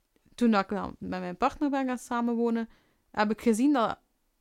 um, toen dat ik dan nou, met mijn partner ben gaan samenwonen... heb ik gezien dat